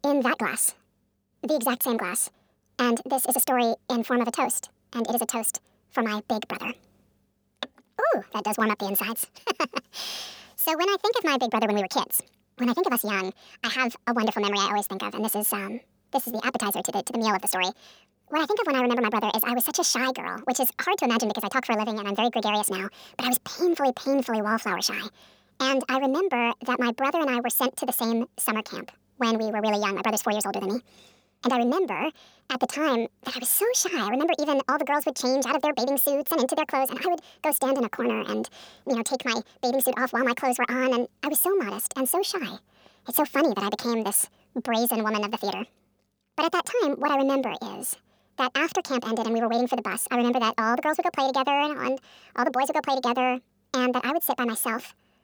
in that glass. The exact same glass. And this is a story in form of a toast, and it is a toast for my big brother. Ooh, that does warm up the insides. so when I think of my big brother when we were kids, when I think of us young, i have a wonderful memory i always think of and this is, um, this is the appetizer to the, to the meal of the story what i think of when i remember my brother is i was such a shy girl which is hard to imagine because i talk for a living and i'm very gregarious now but i was painfully painfully wallflower shy and i remember that my brother and i were sent to the same summer camp when we were really young my brother's four years older than me and I remember at the time that I was so shy. I remember even all the girls would change out of their bathing suits and into their clothes and I would go stand in a corner and you know take my bathing suit off while my clothes were on and I was so modest and so shy. It's so funny that I became this brazen woman of the theater. But at that time what I remember is that after camp ended and we were waiting for the bus, I remember that all the girls would go play together and all the boys would go play together and that I would sit by myself.